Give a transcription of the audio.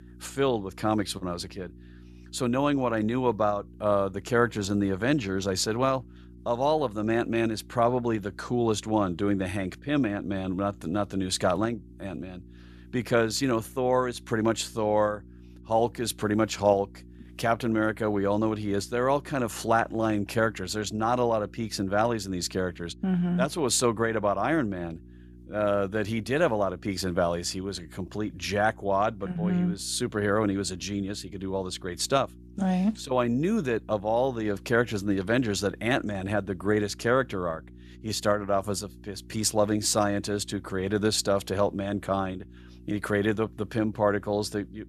filled with comics when I was a kid, so knowing what I knew about uh, the characters in the Avengers, I said well. Of all of them, Ant Man is probably the coolest one doing the Hank Pym Ant Man, not the, not the new Scott Lang Ant Man, because, you know, Thor is pretty much Thor. Hulk is pretty much Hulk. Captain America, we all know what he is. They're all kind of flat line characters. There's not a lot of peaks and valleys in these characters. Mm-hmm. That's what was so great about Iron Man, uh, that he did have a lot of peaks and valleys. He was a complete jackwad, but mm-hmm. boy, he was a superhero and he was a genius. He could do all this great stuff. Right. so I knew that of all the of characters in the Avengers that ant-man had the greatest character arc he started off as a peace-loving scientist who created this stuff to help mankind and he created the, the pim particles that you,